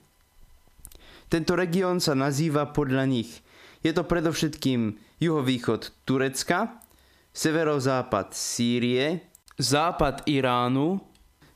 Tento región sa nazýva podľa nich. Je to predovšetkým juhovýchod Turecka, severozápad Sýrie, západ Iránu,